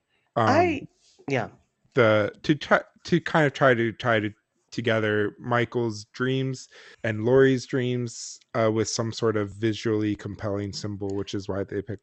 Um, I yeah the to try, to kind of try to tie to, together Michael's dreams and Lori's dreams uh, with some sort of visually compelling symbol, which is why they